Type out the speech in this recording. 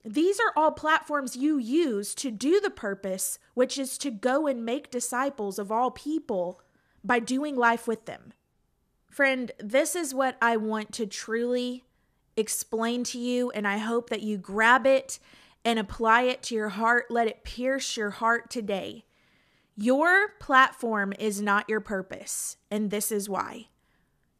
these are all platforms you use to do the purpose which is to go and make disciples of all people by doing life with them friend this is what i want to truly explain to you and i hope that you grab it and apply it to your heart. Let it pierce your heart today. Your platform is not your purpose. And this is why.